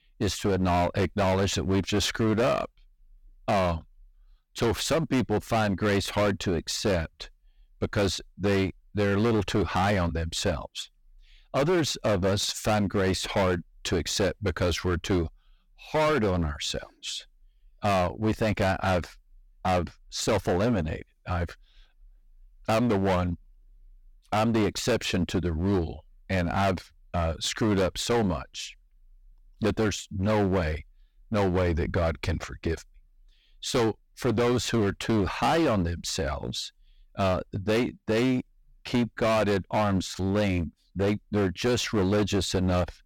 is to acknowledge, acknowledge that we've just screwed up uh so if some people find grace hard to accept because they they're a little too high on themselves others of us find grace hard to accept because we're too hard on ourselves uh we think I, i've I've self-eliminated. I've, I'm the one, I'm the exception to the rule, and I've uh, screwed up so much that there's no way, no way that God can forgive me. So for those who are too high on themselves, uh, they they keep God at arm's length. They, they're just religious enough